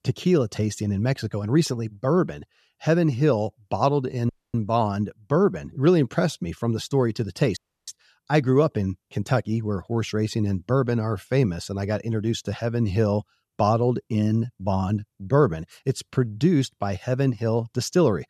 tequila tasting in Mexico and recently bourbon, Heaven Hill Bottled in Bond bourbon it really impressed me from the story to the taste. I grew up in Kentucky where horse racing and bourbon are famous and I got introduced to Heaven Hill Bottled in Bond bourbon. It's produced by Heaven Hill Distillery,